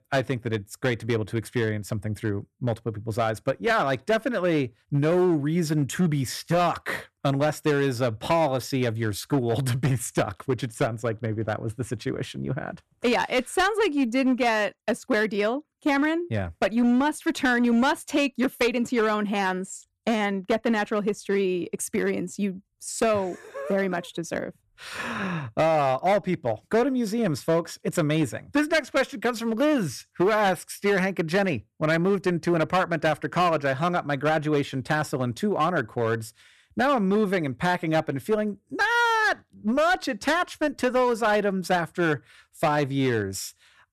I think that it's great to be able to experience something through multiple people's eyes. But yeah, like, definitely no reason to be stuck unless there is a policy of your school to be stuck which it sounds like maybe that was the situation you had. Yeah, it sounds like you didn't get a square deal, Cameron. Yeah. But you must return, you must take your fate into your own hands and get the natural history experience you so very much deserve. Uh, all people, go to museums, folks. It's amazing. This next question comes from Liz who asks, "Dear Hank and Jenny, when I moved into an apartment after college, I hung up my graduation tassel and two honor cords" Now I'm moving and packing up and feeling not much attachment to those items after five years.